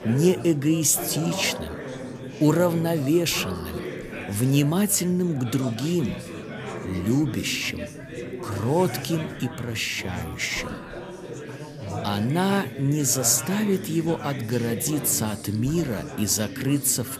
неэгоистичным, уравновешенным внимательным к другим, любящим, кротким и прощающим. Она не заставит его отгородиться от мира и закрыться в